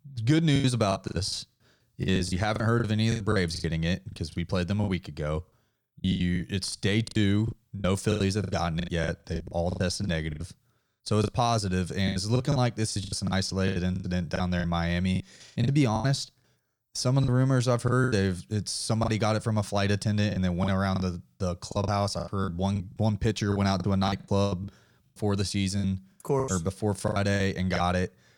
good news about this is you haven't heard of any of the Braves getting it because we played them a week ago. You, it's day two. No Phillies have gotten it yet, they've all tested negative. So it's positive and it's looking like this is just an isolated incident down there in Miami. And to be honest, some of the rumors I've heard, they've it's somebody got it from a flight attendant and then went around the, the clubhouse. I've heard one one pitcher went out to a nightclub before the season. Of course. Or before Friday and got it.